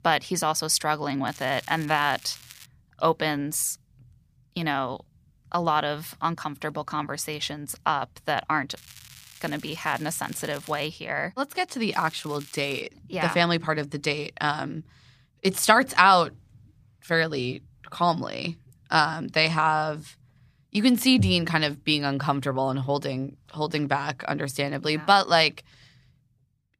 but he's also struggling with it. And that opens, you know, a lot of uncomfortable conversations up that aren't going to be had in a sensitive way here. Let's get to the actual date, yeah. the family part of the date. Um, it starts out fairly calmly. Um, they have, you can see Dean kind of being uncomfortable and holding holding back, understandably, yeah. but like,